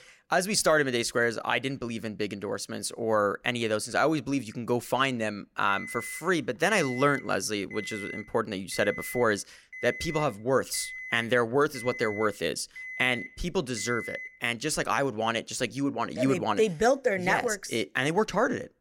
as we started Midday Day Squares, I didn't believe in big endorsements or any of those things. I always believed you can go find them um, for free. But then I learned, Leslie, which is important that you said it before, is that people have worths and their worth is what their worth is, and people deserve it. And just like I would want it, just like you would want it, yeah, you would they, want they it. They built their networks yes, it, and they worked hard at it,